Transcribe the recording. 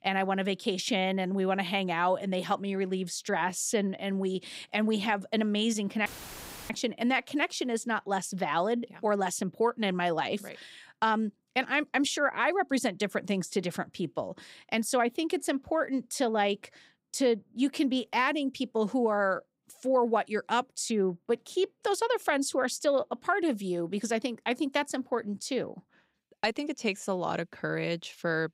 and I want a vacation, and we want to hang out, and they help me relieve stress, and and we and we have an amazing connection. And and that connection is not less valid yeah. or less important in my life, right. um, and I'm, I'm sure I represent different things to different people. And so, I think it's important to like to you can be adding people who are for what you're up to, but keep those other friends who are still a part of you because I think I think that's important too. I think it takes a lot of courage for